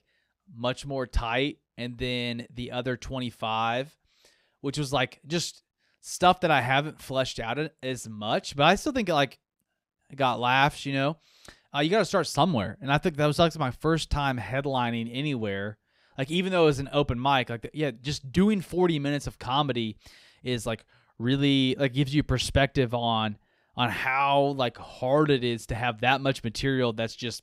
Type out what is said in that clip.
much more tight and then the other 25 which was like just stuff that i haven't fleshed out as much but i still think it like it got laughs you know uh, you gotta start somewhere and i think that was like my first time headlining anywhere like even though it was an open mic like the, yeah just doing 40 minutes of comedy is like really like gives you perspective on on how like hard it is to have that much material that's just